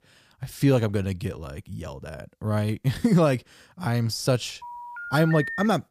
I feel like I'm gonna get like yelled at, right? like, I'm such, I'm like, I'm not